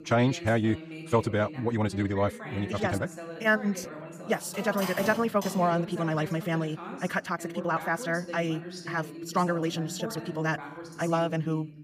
change how you felt about what you wanted to do with your life when you, after yes. you came back? And yes, it definitely did. I definitely focused more on the people in my life, my family. I cut toxic people out faster. I have. Stronger relationships with people that I love and who